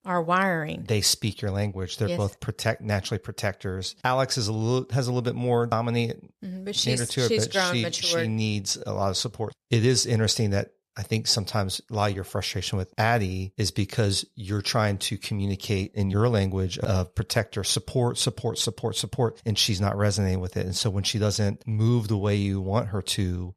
are wiring. They speak your language. They're yes. both protect naturally protectors. Alex is a little has a little bit more dominant. Mm-hmm, but she's, to her, she's but grown she matured. she needs a lot of support. It is interesting that I think sometimes a lot of your frustration with Addie is because you're trying to communicate in your language of protect or support, support, support, support. And she's not resonating with it. And so when she doesn't move the way you want her to,